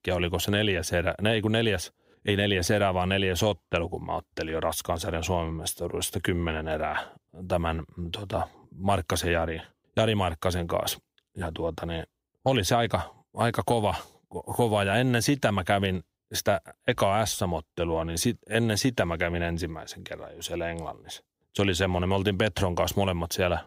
oliko se neljäs, erä, neljäs, neljäs ei neljäs erä, vaan neljäs ottelu, kun mä ottelin jo Raskansarjan sarjan Suomen mestaruudesta kymmenen erää tämän tuota, Markkasen Jari, Jari Markkasen kanssa. Ja tuota, niin oli se aika, aika kova, kova, Ja ennen sitä mä kävin sitä ekaa s niin sit, ennen sitä mä kävin ensimmäisen kerran jo siellä Englannissa. Se oli semmoinen, me oltiin Petron kanssa molemmat siellä,